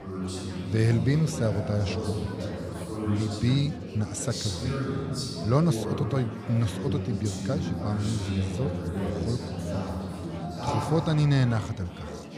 והלבינו שערותיי השחורות. ליבי נעשה כבד. לא נושאות אותי ברכיי, שפעם היו זריזות במחול כופרים. דחופות אני נאנחת על כך,